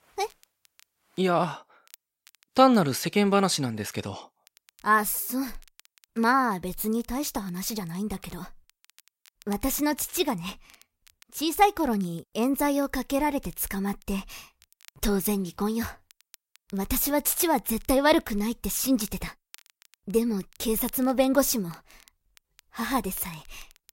えいや、単なる世間話なんですけど。あそう、まあ、別に大した話じゃないんだけど。私の父がね、小さい頃に冤罪をかけられて捕まって、当然離婚よ。私は父は絶対悪くないって信じてた。でも、警察も弁護士も、母でさえ、